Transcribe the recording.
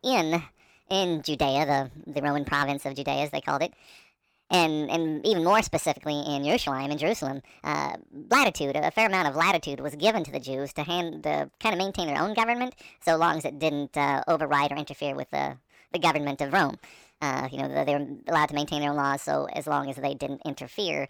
in in judea the the roman province of judea as they called it and and even more specifically in jerusalem in jerusalem uh, latitude, a fair amount of latitude was given to the Jews to hand, uh, kind of maintain their own government so long as it didn't uh, override or interfere with uh, the government of Rome. Uh, you know, the, they were allowed to maintain their own laws so as long as they didn't interfere